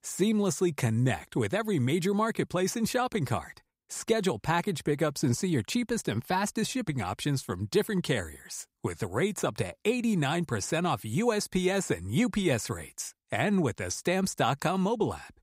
seamlessly connect with every major marketplace and shopping cart. Schedule package pickups and see your cheapest and fastest shipping options from different carriers with rates up to 89% off USPS and UPS rates. And with the stamps.com mobile app,